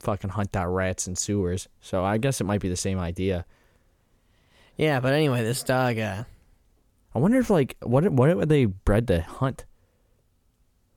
fucking hunt out rats and sewers, so I guess it might be the same idea. Yeah, but anyway, this dog, uh... I wonder if, like, what what were they bred to hunt?